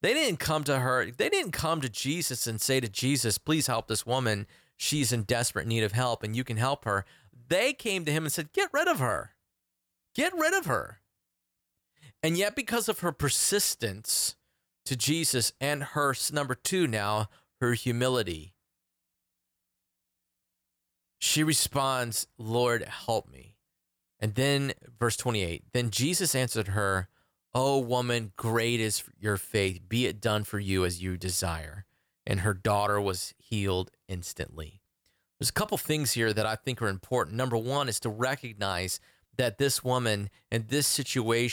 They didn't come to her, they didn't come to Jesus and say to Jesus, please help this woman. She's in desperate need of help and you can help her. They came to him and said, get rid of her, get rid of her. And yet, because of her persistence to Jesus and her, number two now, her humility. She responds, Lord help me. And then verse 28. Then Jesus answered her, O oh woman, great is your faith, be it done for you as you desire. And her daughter was healed instantly. There's a couple things here that I think are important. Number one is to recognize that this woman and this